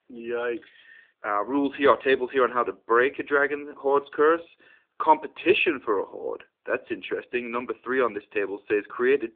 Yikes. Uh, rules here are tables here on how to break a dragon horde's curse. Competition for a hoard—that's interesting. Number three on this table says create a